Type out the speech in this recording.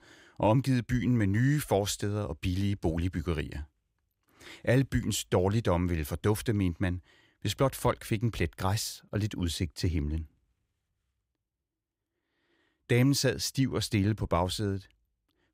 og omgivet byen med nye forsteder og billige boligbyggerier. Alle byens dårligdomme ville fordufte, mente man, hvis blot folk fik en plet græs og lidt udsigt til himlen. Damen sad stiv og stille på bagsædet.